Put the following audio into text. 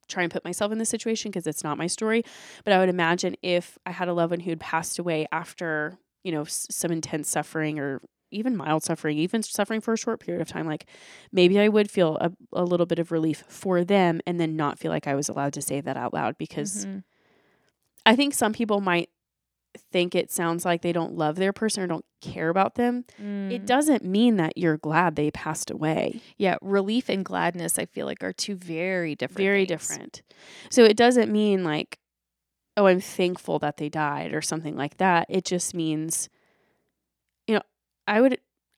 try and put myself in this situation because it's not my story. But I would imagine if I had a loved one who had passed away after, you know, s- some intense suffering or even mild suffering, even suffering for a short period of time, like maybe I would feel a, a little bit of relief for them and then not feel like I was allowed to say that out loud because. Mm-hmm. I think some people might think it sounds like they don't love their person or don't care about them. Mm. It doesn't mean that you're glad they passed away. Yeah, relief and gladness I feel like are two very different Very things. different. So it doesn't mean like oh I'm thankful that they died or something like that. It just means you know, I would